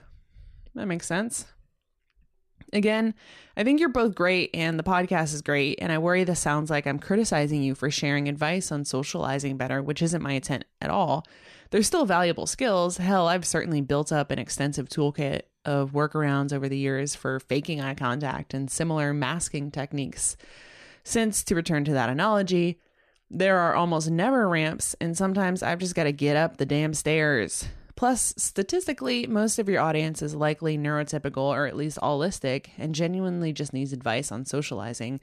That makes sense. Again, I think you're both great and the podcast is great, and I worry this sounds like I'm criticizing you for sharing advice on socializing better, which isn't my intent at all. There's still valuable skills. Hell, I've certainly built up an extensive toolkit of workarounds over the years for faking eye contact and similar masking techniques. Since, to return to that analogy, there are almost never ramps, and sometimes I've just got to get up the damn stairs. Plus, statistically, most of your audience is likely neurotypical or at least allistic and genuinely just needs advice on socializing.